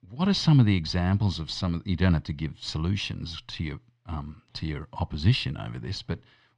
What are some of the examples of some of you don't have to give solutions to your, um, to your opposition over this but